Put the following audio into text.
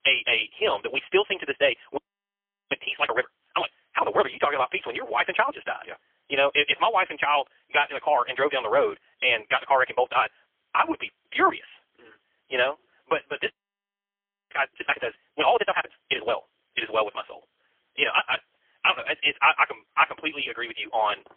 a, a hymn that we still sing to this day when peace like a river. I'm like, how in the world are you talking about peace when your wife and child just died? Yeah You know, if, if my wife and child got in a car and drove down the road, and got in a car wreck and both died i would be furious mm. you know but but this guy sits back and says when all of this stuff happens it is well it is well with my soul you know i i i don't know it's it's. i i, com- I completely agree with you on